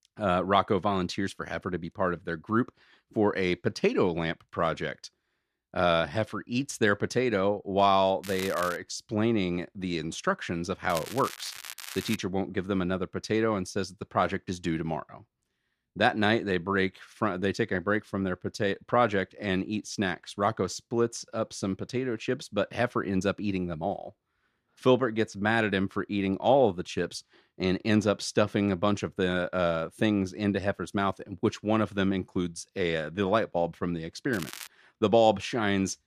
Uh, Rocco volunteers for Heifer to be part of their group for a potato lamp project uh, heifer eats their potato while they are explaining the instructions of how it works the teacher won't give them another potato and says that the project is due tomorrow that night they, break fr- they take a break from their potato project and eat snacks rocco splits up some potato chips but heifer ends up eating them all filbert gets mad at him for eating all of the chips and ends up stuffing a bunch of the uh, things into heifer's mouth which one of them includes a uh, the light bulb from the experiment. the bulb shines